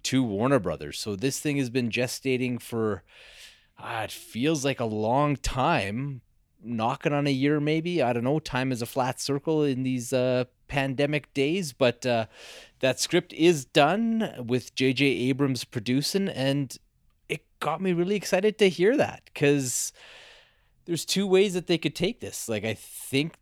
to warner brothers so this thing has been gestating for uh, it feels like a long time knocking on a year maybe i don't know time is a flat circle in these uh, pandemic days but uh, that script is done with jj abrams producing and it got me really excited to hear that because there's two ways that they could take this like i think